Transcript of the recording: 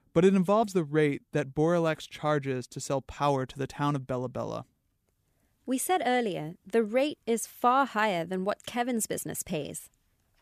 but it involves the rate that Borlax charges to sell power to the town of Bella Bella. We said earlier, the rate is far higher than what Kevin's business pays.